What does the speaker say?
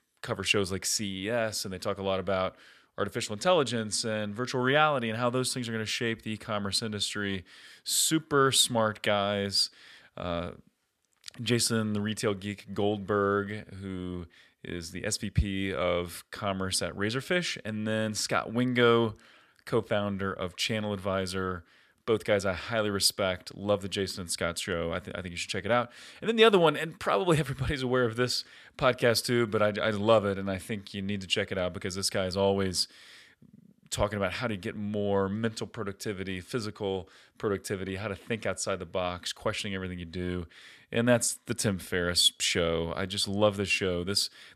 cover shows like CES and they talk a lot about artificial intelligence and virtual reality and how those things are going to shape the e-commerce industry. Super smart guys. Uh, Jason, the retail geek Goldberg, who. Is the SVP of commerce at Razorfish. And then Scott Wingo, co founder of Channel Advisor. Both guys I highly respect. Love the Jason and Scott show. I, th- I think you should check it out. And then the other one, and probably everybody's aware of this podcast too, but I, I love it. And I think you need to check it out because this guy is always talking about how to get more mental productivity, physical productivity, how to think outside the box, questioning everything you do. And that's the Tim Ferriss show. I just love the show. This